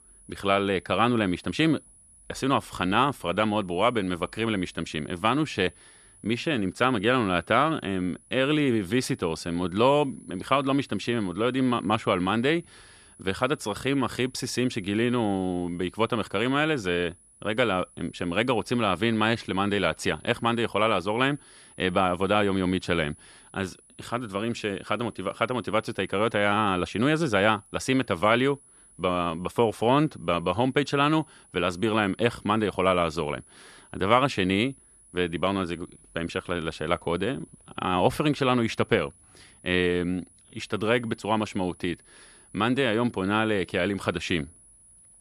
בכלל קראנו להם משתמשים, עשינו הבחנה, הפרדה מאוד ברורה בין מבקרים למשתמשים. הבנו ש... מי שנמצא, מגיע לנו לאתר, הם early visitors, הם עוד לא, הם בכלל עוד לא משתמשים, הם עוד לא יודעים משהו על מאנדיי, ואחד הצרכים הכי בסיסיים שגילינו בעקבות המחקרים האלה זה רגע, לה, שהם רגע רוצים להבין מה יש למאנדיי להציע, איך מאנדיי יכולה לעזור להם בעבודה היומיומית שלהם. אז אחד הדברים, ש... אחת המוטיבצ... המוטיבציות העיקריות היה לשינוי הזה, זה היה לשים את ה-value ב-forefront, ב-home שלנו, ולהסביר להם איך מאנדיי יכולה לעזור להם. הדבר השני, ודיברנו על זה בהמשך לשאלה קודם, האופרינג שלנו השתפר, השתדרג בצורה משמעותית. מאנדה היום פונה לקהלים חדשים.